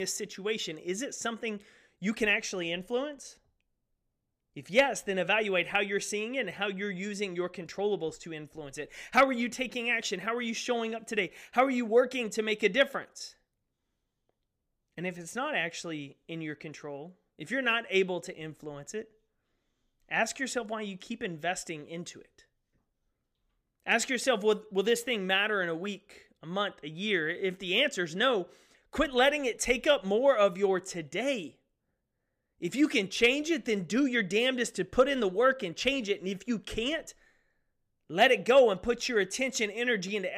situation? Is it something you can actually influence? If yes, then evaluate how you're seeing it and how you're using your controllables to influence it. How are you taking action? How are you showing up today? How are you working to make a difference? And if it's not actually in your control, if you're not able to influence it, ask yourself why you keep investing into it. Ask yourself, will, will this thing matter in a week? Month, a year. If the answer is no, quit letting it take up more of your today. If you can change it, then do your damnedest to put in the work and change it. And if you can't, let it go and put your attention, energy, and the